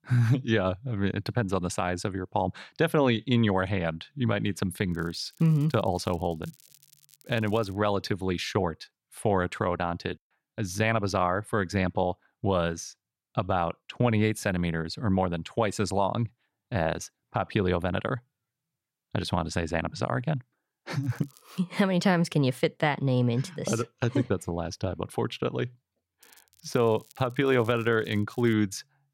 yeah, I mean it depends on the size of your palm. Definitely in your hand. You might need some fingers mm-hmm. to also hold it. And it was relatively short for a troodontid. A Xanabazar, for example, was about twenty-eight centimeters or more than twice as long as Papilio Venator. I just wanted to say Xanobazar again. How many times can you fit that name into this? I, I think that's the last time, unfortunately. So, Papilio Venator includes